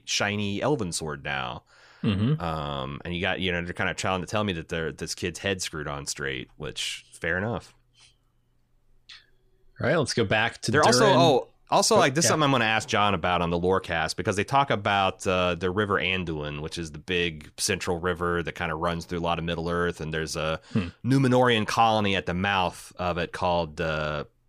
shiny elven sword now Mm-hmm. Um, and you got you know they're kind of trying to tell me that their this kid's head screwed on straight, which fair enough. All right, let's go back to. they also oh also oh, like this yeah. is something I'm going to ask John about on the lore cast because they talk about uh, the River Anduin, which is the big central river that kind of runs through a lot of Middle Earth, and there's a hmm. numenorian colony at the mouth of it called. Uh,